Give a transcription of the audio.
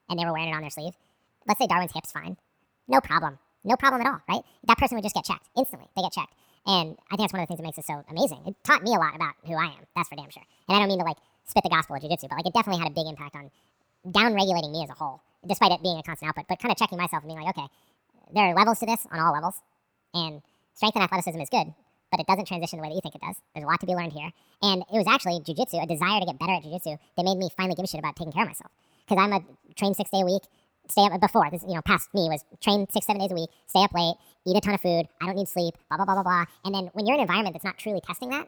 and they were wearing it on their sleeve let's say darwin's hips fine no problem no problem at all right that person would just get checked instantly they get checked and i think that's one of the things that makes this so amazing it taught me a lot about who i am that's for damn sure and i don't mean to like Spit the gospel of jujitsu, but like it definitely had a big impact on down regulating me as a whole, despite it being a constant output. But kind of checking myself and being like, okay, there are levels to this on all levels, and strength and athleticism is good, but it doesn't transition the way that you think it does. There's a lot to be learned here, and it was actually jujitsu, a desire to get better at jujitsu, that made me finally give a shit about taking care of myself because I'm a Train six day a week, stay up before this. You know, past me was train six seven days a week, stay up late, eat a ton of food. I don't need sleep. Blah blah blah blah blah. And then when you're in an environment that's not truly testing that,